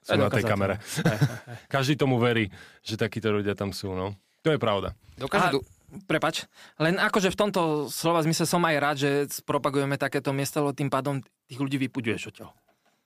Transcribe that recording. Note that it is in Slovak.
na tej kamere. Aj, aj, aj. Každý tomu verí, že takíto ľudia tam sú, no. To je pravda. Dokážu, Dokazujú... a... Prepač, len akože v tomto slova zmysle som aj rád, že propagujeme takéto miesto, tým pádom tých ľudí vypuduješ o teba. Uh-huh.